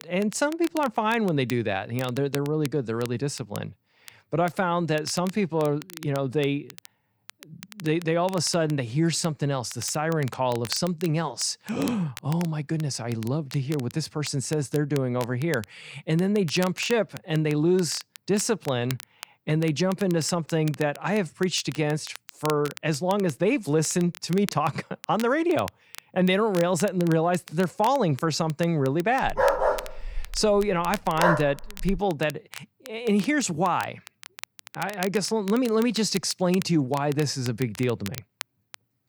and some people are fine when they do that you know they're, they're really good they're really disciplined but i found that some people are you know they they, they all of a sudden they hear something else the siren call of something else oh my goodness i love to hear what this person says they're doing over here and then they jump ship and they lose discipline and they jump into something that i have preached against for as long as they've listened to me talk on the radio and they don't realize that and they realize that they're falling for something really bad so you know i find that people that and here's why I guess let me, let me just explain to you why this is a big deal to me.